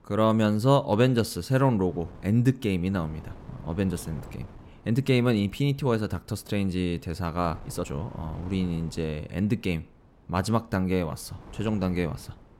그러면서 어벤져스 새로운 로고 엔드 게임이 나옵니다. 어, 어벤져스 엔드 게임. 엔드 게임은 이 피니티워에서 닥터 스트레인지 대사가 있었죠. 어, 우리는 이제 엔드 게임 마지막 단계에 왔어, 최종 단계에 왔어.